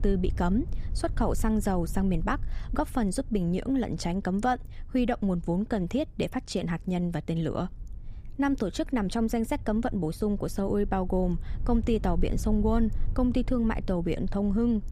tư bị cấm, xuất khẩu xăng dầu sang miền Bắc, góp phần giúp Bình Nhưỡng lận tránh cấm vận, huy động nguồn vốn cần thiết để phát triển hạt nhân và tên lửa. Năm tổ chức nằm trong danh sách cấm vận bổ sung của Seoul bao gồm Công ty Tàu biển Songwon, Công ty Thương mại Tàu biển Thông Hưng,